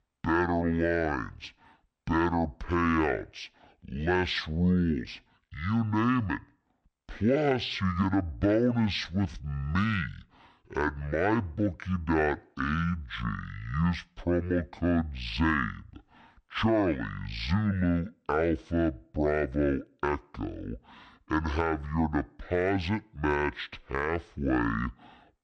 better lines, better payouts, less rules, you name it. Plus, you get a bonus with me at mybookie.ag. Use promo code ZABE, Charlie, Zulu, Alpha, Bravo, Echo, and have your deposit matched halfway